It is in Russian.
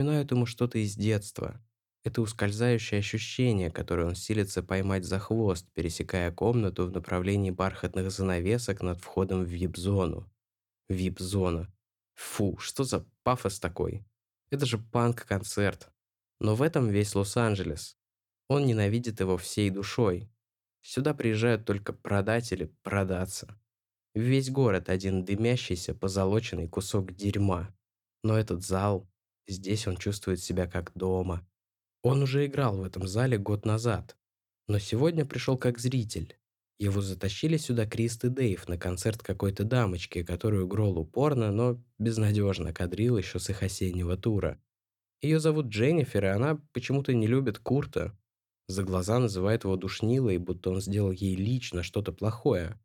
ему что-то из детства, это ускользающее ощущение, которое он силится поймать за хвост, пересекая комнату в направлении бархатных занавесок над входом в вип-зону. Вип-зона. Фу, что за пафос такой? Это же панк-концерт. Но в этом весь Лос-Анджелес. Он ненавидит его всей душой. Сюда приезжают только продатели продаться. Весь город один дымящийся, позолоченный кусок дерьма. Но этот зал, здесь он чувствует себя как дома. Он уже играл в этом зале год назад, но сегодня пришел как зритель. Его затащили сюда Крист и Дейв на концерт какой-то дамочки, которую грол упорно, но безнадежно кадрил еще с их осеннего тура. Ее зовут Дженнифер, и она почему-то не любит Курта. За глаза называет его душнилой, будто он сделал ей лично что-то плохое.